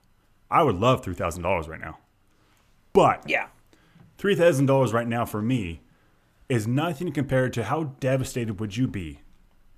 i would love three thousand dollars right now but yeah Three thousand dollars right now for me is nothing compared to how devastated would you be